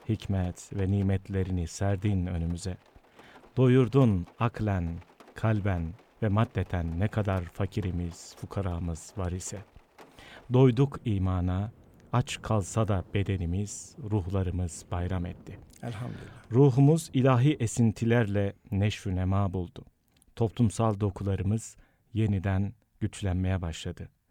hikmet ve nimetlerini serdin önümüze doyurdun aklen kalben ve maddeten ne kadar fakirimiz fukaramız var ise. Doyduk imana, aç kalsa da bedenimiz, ruhlarımız bayram etti. Elhamdülillah. Ruhumuz ilahi esintilerle neşv nema buldu. Toplumsal dokularımız yeniden güçlenmeye başladı.